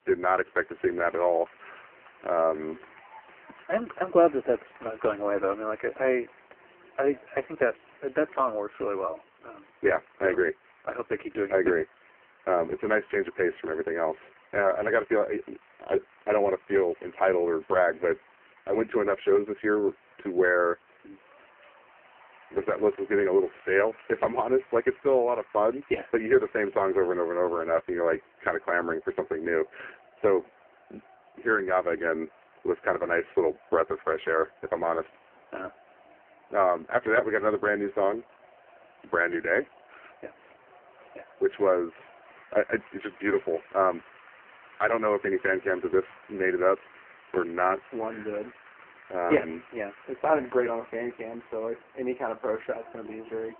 did not expect to see them mm-hmm. that at all. Um. I'm I'm glad that that's not going away, though. I mean, like, I I I think that that song works really well. Um, yeah, so I agree. I hope they keep doing it. I agree. Um, it's a nice change of pace from everything else. Uh, and I got to feel, I, I, I don't want to feel entitled or brag, but I went to enough shows this year to where mm-hmm. the set list was getting a little stale, if I'm honest. Like, it's still a lot of fun. Yeah. But you hear the same songs over and over and over enough, and you're like kind of clamoring for something new. So hearing Yava again. Was kind of a nice little breath of fresh air, if I'm honest. Uh huh. Um, after that, we got another brand new song, "Brand New Day." Yeah, yeah. Which was, I, I it's just beautiful. Um, I don't know if any fan cams of this made it up or not. One did. Um, yeah, yeah. It sounded great on the fan cam, so if any kind of pro shot's going to be very